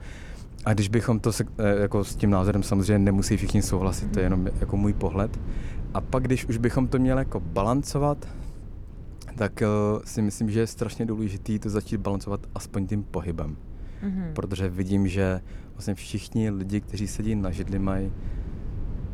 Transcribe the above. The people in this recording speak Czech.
A když bychom to jako s tím názorem samozřejmě nemusí všichni souhlasit, mm-hmm. to je jenom jako můj pohled. A pak když už bychom to měli jako balancovat, tak si myslím, že je strašně důležité to začít balancovat aspoň tím pohybem. Mm-hmm. Protože vidím, že vlastně všichni lidi, kteří sedí na židli, mají